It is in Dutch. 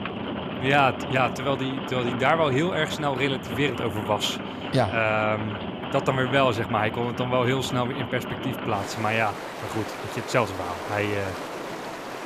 Ja, t- ja terwijl hij die, terwijl die daar wel heel erg snel relativerend over was. Ja. Um, dat dan weer wel, zeg maar, hij kon het dan wel heel snel weer in perspectief plaatsen. Maar ja, nou goed, weet je, hetzelfde verhaal. Hij uh,